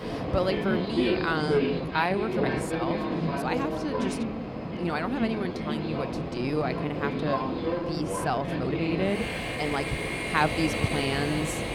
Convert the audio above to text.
but like for me um I work for myself so I have to just you know I don't have anyone telling me what to do I kind of have to be self-motivated and like have these plans